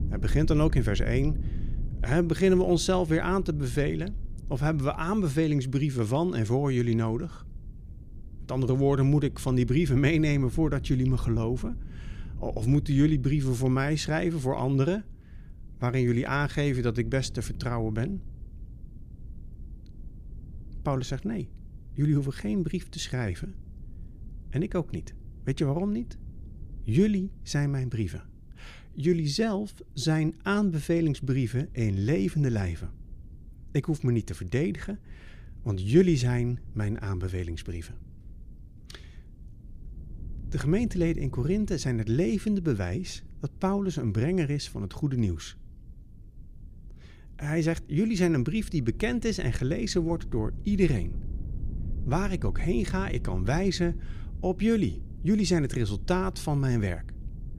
Hij begint dan ook in vers 1: hè, Beginnen we onszelf weer aan te bevelen? Of hebben we aanbevelingsbrieven van en voor jullie nodig? Met andere woorden, moet ik van die brieven meenemen voordat jullie me geloven? Of moeten jullie brieven voor mij schrijven, voor anderen, waarin jullie aangeven dat ik best te vertrouwen ben? Paulus zegt nee, jullie hoeven geen brief te schrijven, en ik ook niet. Weet je waarom niet? Jullie zijn mijn brieven. Jullie zelf zijn aanbevelingsbrieven in levende lijven. Ik hoef me niet te verdedigen, want jullie zijn mijn aanbevelingsbrieven. De gemeenteleden in Korinthe zijn het levende bewijs dat Paulus een brenger is van het goede nieuws. Hij zegt, jullie zijn een brief die bekend is en gelezen wordt door iedereen. Waar ik ook heen ga, ik kan wijzen op jullie. Jullie zijn het resultaat van mijn werk.